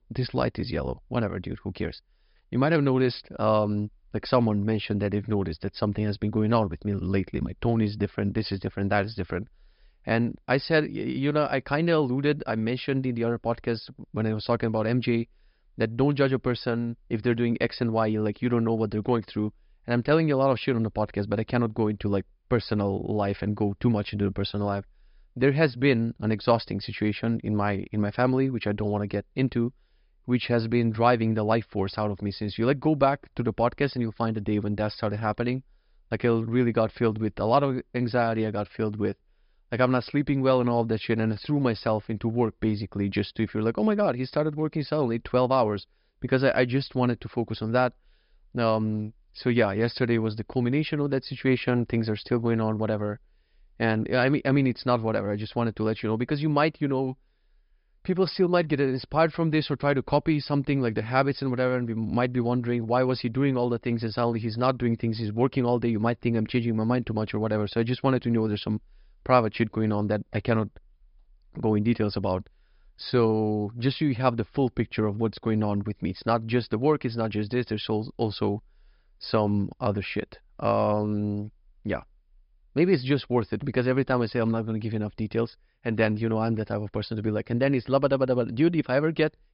This light is yellow. Whatever, dude. Who cares? you might have noticed um, like someone mentioned that they've noticed that something has been going on with me lately my tone is different this is different that is different and i said you know i kind of alluded i mentioned in the other podcast when i was talking about mj that don't judge a person if they're doing x and y like you don't know what they're going through and i'm telling you a lot of shit on the podcast but i cannot go into like personal life and go too much into the personal life there has been an exhausting situation in my in my family which i don't want to get into which has been driving the life force out of me since. You like go back to the podcast and you'll find a day when that started happening. Like I really got filled with a lot of anxiety. I got filled with like I'm not sleeping well and all that shit. And I threw myself into work basically just to. If you're like, oh my god, he started working suddenly twelve hours because I, I just wanted to focus on that. um So yeah, yesterday was the culmination of that situation. Things are still going on, whatever. And I mean, I mean, it's not whatever. I just wanted to let you know because you might, you know people still might get inspired from this or try to copy something like the habits and whatever and we might be wondering why was he doing all the things and suddenly he's not doing things he's working all day you might think i'm changing my mind too much or whatever so i just wanted to know there's some private shit going on that i cannot go in details about so just so you have the full picture of what's going on with me it's not just the work it's not just this there's also some other shit um Maybe it's just worth it because every time I say I'm not going to give you enough details, and then you know I'm the type of person to be like, and then it's laba da ba dude. If I ever get